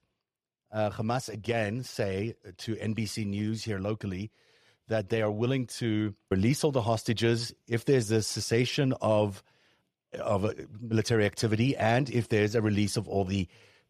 uh, Hamas again say to NBC News here locally that they are willing to release all the hostages if there's a cessation of of military activity and if there's a release of all the